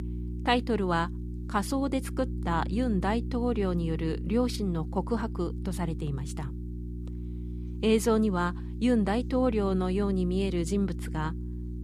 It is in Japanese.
タイトルは仮想で作ったユン大統領による両親の告白とされていました映像にはユン大統領のように見える人物が